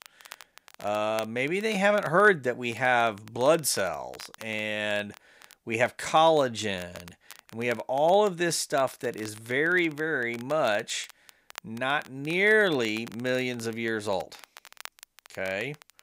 Uh, maybe they haven't heard that we have blood cells. And we have collagen, and we have all of this stuff that is very, very much not nearly millions of years old. Okay,